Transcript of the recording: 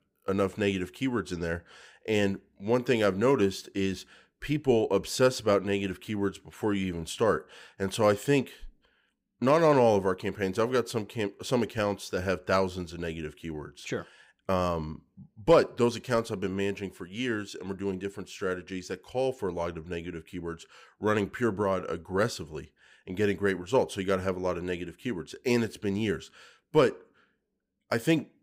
enough negative keywords in there and one thing i've noticed is People obsess about negative keywords before you even start and so I think not on all of our campaigns I've got some cam- some accounts that have thousands of negative keywords sure um, but those accounts I've been managing for years and we're doing different strategies that call for a lot of negative keywords running pure broad aggressively and getting great results so you got to have a lot of negative keywords and it's been years but I think